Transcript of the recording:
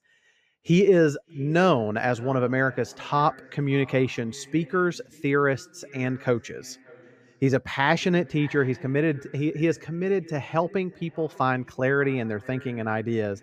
He is known as one of America's top communication speakers, theorists, and coaches. He's a passionate teacher. He's committed. To, he, he is committed to helping people find clarity in their thinking and ideas